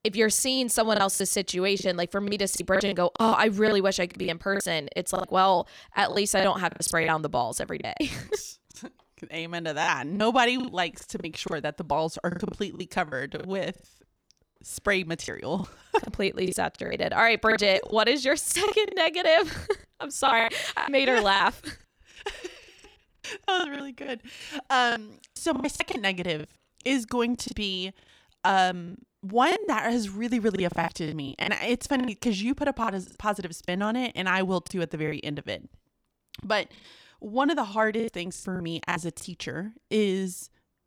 if you're seeing someone else's situation, like for me to see Bridget and go, Oh, I really wish I could be in person, it's like, Well, at least I don't have to spray down the balls every day. Amen to that. Nobody likes to make sure that the balls are completely covered with Spray material completely saturated. All right, Bridget, what is your second negative? I'm sorry, I made her laugh. that was really good. Um, so, my second negative is going to be um, one that has really, really affected me. And it's funny because you put a pot- positive spin on it, and I will too at the very end of it. But one of the hardest things for me as a teacher is